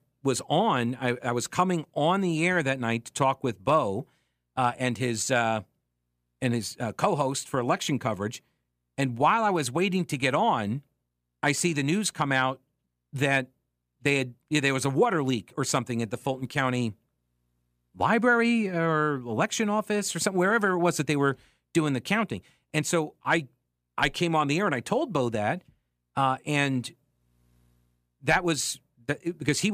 was on. I, I was coming on the air that night to talk with Bo uh, and his uh, and his uh, co-host for election coverage. And while I was waiting to get on, I see the news come out. That they had you know, there was a water leak or something at the Fulton County Library or election office or somewhere wherever it was that they were doing the counting, and so i I came on the air and I told Bo that, uh, and that was the, because he